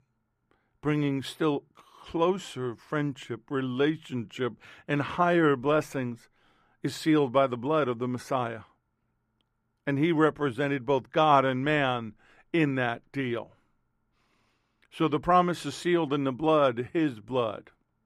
bringing still closer friendship, relationship, and higher blessings, is sealed by the blood of the Messiah. And he represented both God and man in that deal so the promise is sealed in the blood his blood